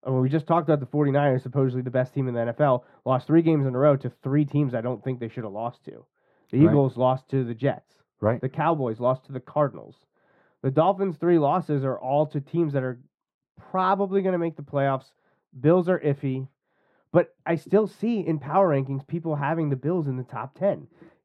I mean, we just talked about the 49ers, supposedly the best team in the NFL, lost three games in a row to three teams I don't think they should have lost to. The Eagles right. lost to the Jets. Right. The Cowboys lost to the Cardinals. The Dolphins three losses are all to teams that are probably gonna make the playoffs. Bills are iffy. But I still see in power rankings people having the Bills in the top ten.